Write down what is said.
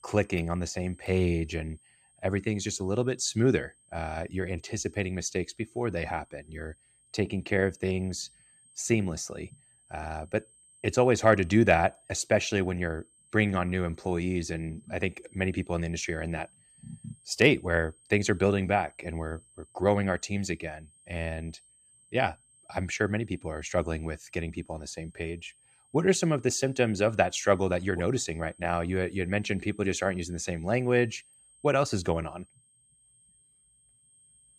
clicking on the same page and everything's just a little bit smoother uh, you're anticipating mistakes before they happen you're taking care of things seamlessly uh, but it's always hard to do that especially when you're bringing on new employees and i think many people in the industry are in that state where things are building back and we're, we're growing our teams again and yeah, I'm sure many people are struggling with getting people on the same page. What are some of the symptoms of that struggle that you're noticing right now? You you had mentioned people just aren't using the same language. What else is going on?